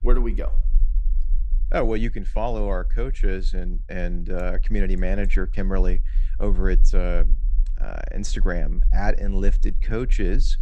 Where do we go? Oh well, you can follow our coaches and and uh, community manager Kimberly over at uh, uh, Instagram at and Lifted Coaches.